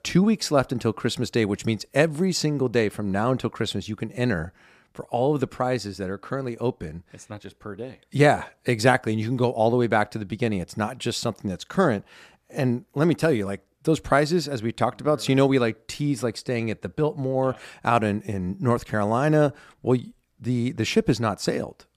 two weeks left until Christmas Day, which means every single day from now until Christmas, you can enter for all of the prizes that are currently open. It's not just per day. Yeah, exactly. And you can go all the way back to the beginning. It's not just something that's current. And let me tell you, like, those prizes as we talked about so you know we like tease like staying at the biltmore yeah. out in, in north carolina well the the ship has not sailed